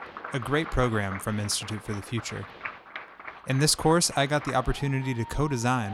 a great program from Institute for the Future. In this course, I got the opportunity to co